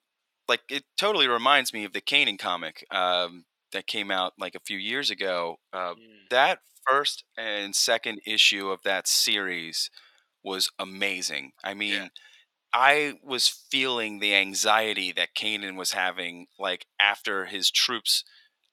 like it totally reminds me of the Kanan comic um that came out like a few years ago. Uh mm. that first and second issue of that series was amazing. I mean yeah. I was feeling the anxiety that Kanan was having, like after his troops